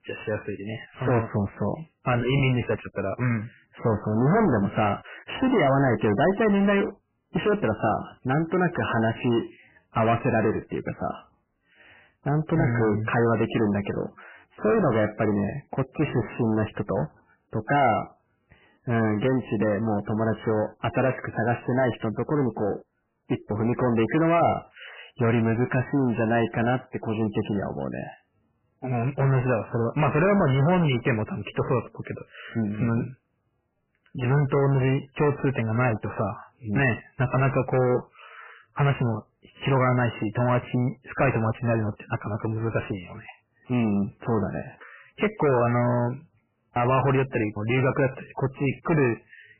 じゃしやすいねそ,そうそうそうあの移民の人たちだったら、うん、そうそう日本でもさ趣味合わないけど大体年代一緒だったらさなんとなく話合わせられるっていうかさなんとなく会話できるんだけど、うん、そういうのがやっぱりねこっち出身の人ととかうん現地でもう友達を新しく探してない人のところにこう一歩踏み込んでいくのはより難しいんじゃないかなって個人的には思うね同じだわそれはまあそれはもう日本にいても多分きっとそうだと思うけど、うん、その自分と同じ共通点がないとさ、うん、ねなかなかこう話も広がらないいし深、ねうんうん、だね。結構あの、まあ、ワーホリだったり留学だったりこっち来る